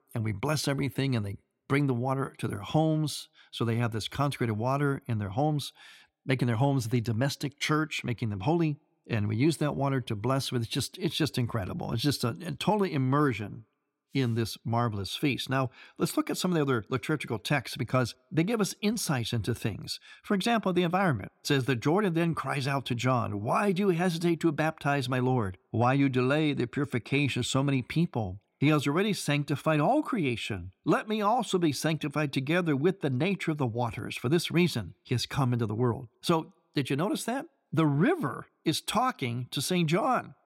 and we bless everything and they bring the water to their homes. so they have this consecrated water in their homes, making their homes the domestic church, making them holy. And we use that water to bless with just it's just incredible. It's just a, a total immersion in this marvelous feast. Now let's look at some of the other liturgical texts because they give us insights into things. For example, the environment it says the Jordan then cries out to John, Why do you hesitate to baptize my Lord? Why do you delay the purification of so many people? He has already sanctified all creation. Let me also be sanctified together with the nature of the waters. For this reason, he has come into the world. So did you notice that? The river is talking to St. John,